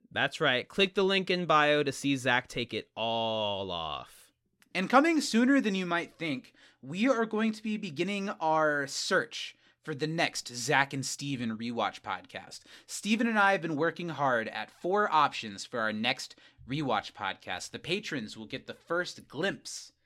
That's right. Click the link in bio to see Zach take it all off. And coming sooner than you might think, we are going to be beginning our search for the next Zach and Steven rewatch podcast. Steven and I have been working hard at four options for our next rewatch podcast. The patrons will get the first glimpse